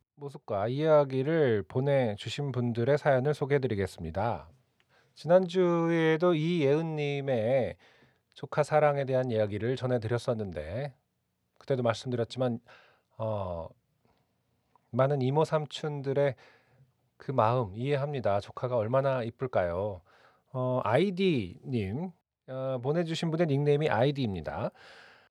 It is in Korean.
모습과 이야기를 보내주신 분들의 사연을 소개드리겠습니다. 해 지난주에도 이 예은 님의 조카 사랑에 대한 이야기를 전해 드렸었는데 그때도 말씀드렸지만 어 많은 이모 삼촌들의 그 마음 이해합니다. 조카가 얼마나 이쁠까요? 어 아이디 님. 어 보내 주신 분의 닉네임이 아이디입니다.